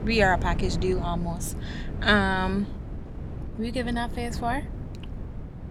We are a package deal almost. Um, were you giving that face for?